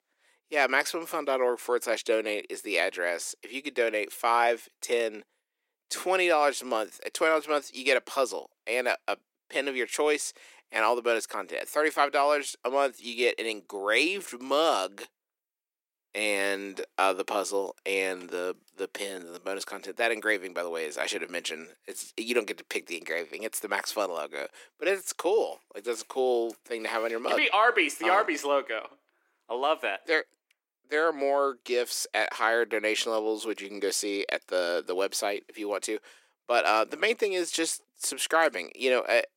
Yeah, maximumfund.org/donate is the address. If you could donate five, ten. $20 a month. At $20 a month, you get a puzzle and a, a pen of your choice and all the bonus content. At $35 a month, you get an engraved mug and uh, the puzzle and the the pen and the bonus content. That engraving, by the way, is I should have mentioned, it's you don't get to pick the engraving. It's the Max MaxFun logo. But it's cool. Like that's a cool thing to have on your mug. the Arby's, the uh, Arby's logo. I love that. There there are more gifts at higher donation levels which you can go see at the the website if you want to. But uh, the main thing is just subscribing. you know uh, it,